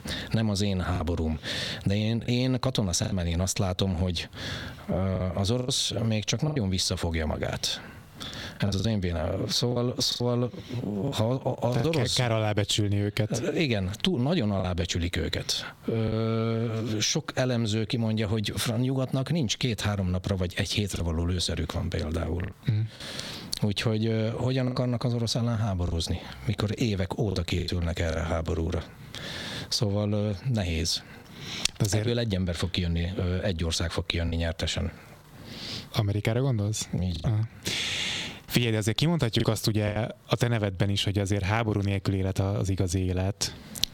Nem az én háborúm. De én, én katona szemmel én azt látom, hogy az orosz még csak nagyon visszafogja magát. Ez az én véde. Szóval, szóval ha az Tehát orosz... Kell alábecsülni őket. Igen, túl, nagyon alábecsülik őket. Ö, sok elemző ki mondja, hogy a nyugatnak nincs két-három napra, vagy egy hétre való lőszerük van például. Hm. Úgyhogy hogyan akarnak az orosz ellen háborúzni? mikor évek óta készülnek erre a háborúra. Szóval nehéz. Azért Ebből egy ember fog kijönni, egy ország fog kijönni nyertesen. Amerikára gondolsz? Így van. Ah. Figyelj, ezért kimondhatjuk azt ugye a te nevedben is, hogy azért háború nélkül élet az igazi élet.